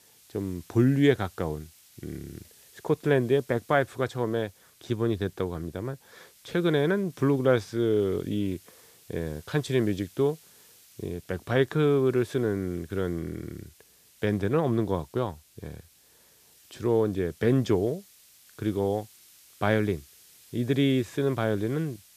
좀 본류에 가까운 음, 스코틀랜드의 백파이프가 처음에 기본이 됐다고 합니다만 최근에는 블루그래스 이칸츄리뮤직도백파이크를 예, 예, 쓰는 그런 밴드는 없는 것 같고요. 예. 주로 이제 벤조 그리고 바이올린 이들이 쓰는 바이올린은